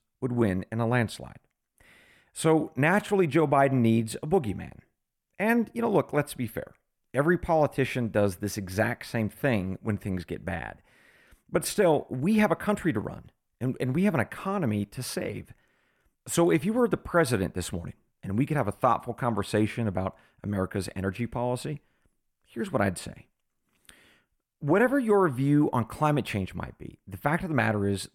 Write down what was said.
would win in a landslide so naturally joe biden needs a boogeyman and you know look let's be fair every politician does this exact same thing when things get bad but still we have a country to run and, and we have an economy to save so if you were the president this morning and we could have a thoughtful conversation about america's energy policy here's what i'd say Whatever your view on climate change might be, the fact of the matter is